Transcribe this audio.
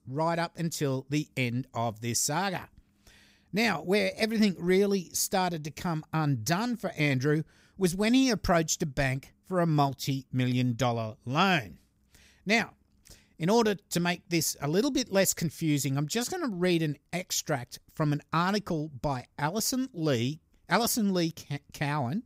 right up until the end of this saga now where everything really started to come undone for andrew was when he approached a bank for a multi-million dollar loan now in order to make this a little bit less confusing i'm just going to read an extract from an article by allison lee allison lee C- cowan